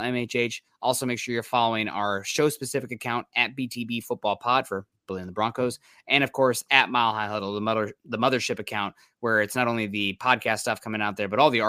MHH. Also, make sure you're following our show specific account at Btb Football Pod for building the Broncos, and of course at Mile High Huddle, the mother the mothership account where it's not only the podcast stuff coming out there, but all the